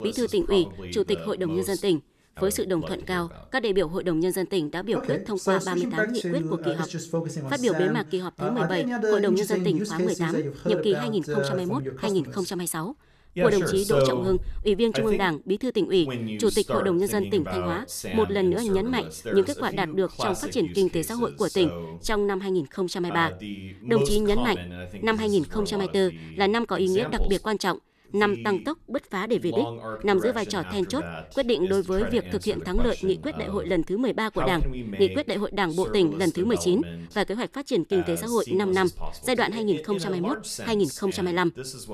Bí thư tỉnh ủy, Chủ tịch Hội đồng nhân dân tỉnh, với sự đồng thuận cao, các đại biểu Hội đồng nhân dân tỉnh đã biểu quyết thông qua 38 nghị quyết của kỳ họp. Phát biểu bế mạc kỳ họp thứ 17, Hội đồng nhân dân tỉnh khóa 18, nhiệm kỳ 2021-2026 của đồng chí Đỗ Trọng Hưng, Ủy viên Trung ương Đảng, Bí thư tỉnh ủy, Chủ tịch Hội đồng nhân dân tỉnh Thanh Hóa, một lần nữa nhấn mạnh những kết quả đạt được trong phát triển kinh tế xã hội của tỉnh trong năm 2023. Đồng chí nhấn mạnh, năm 2024 là năm có ý nghĩa đặc biệt quan trọng, năm tăng tốc bứt phá để về đích, năm giữ vai trò then chốt quyết định đối với việc thực hiện thắng lợi nghị quyết Đại hội lần thứ 13 của Đảng, nghị quyết Đại hội Đảng bộ tỉnh lần thứ 19 và kế hoạch phát triển kinh tế xã hội 5 năm giai đoạn 2021-2025.